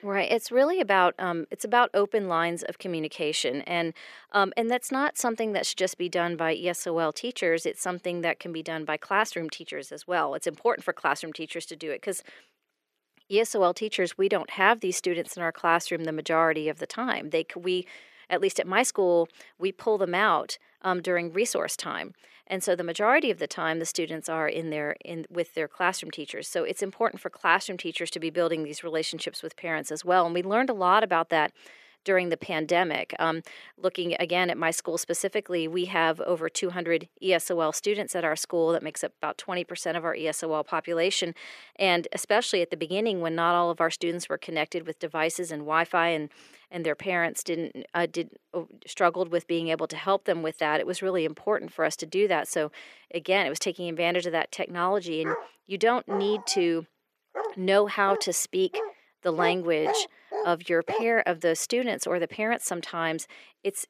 right? It's really about um, it's about open lines of communication, and um, and that's not something that should just be done by ESOL teachers. It's something that can be done by classroom teachers as well. It's important for classroom teachers to do it because ESOL teachers, we don't have these students in our classroom the majority of the time. They we, at least at my school, we pull them out um, during resource time and so the majority of the time the students are in their in with their classroom teachers so it's important for classroom teachers to be building these relationships with parents as well and we learned a lot about that during the pandemic um, looking again at my school specifically we have over 200 esol students at our school that makes up about 20% of our esol population and especially at the beginning when not all of our students were connected with devices and wi-fi and, and their parents didn't uh, did, struggled with being able to help them with that it was really important for us to do that so again it was taking advantage of that technology and you don't need to know how to speak the language of your pair of the students or the parents sometimes it's